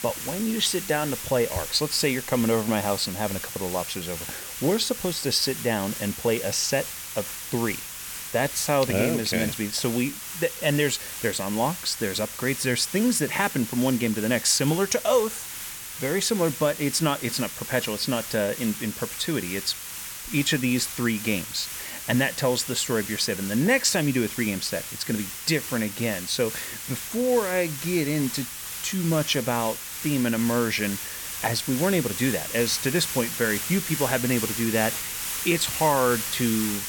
But when you sit down to play arcs, let's say you're coming over to my house and I'm having a couple of the lobsters over, we're supposed to sit down and play a set. Of three, that's how the game okay. is meant to be. So we th- and there's there's unlocks, there's upgrades, there's things that happen from one game to the next, similar to Oath, very similar. But it's not it's not perpetual. It's not uh, in in perpetuity. It's each of these three games, and that tells the story of your seven. The next time you do a three game set, it's going to be different again. So before I get into too much about theme and immersion, as we weren't able to do that, as to this point, very few people have been able to do that. It's hard to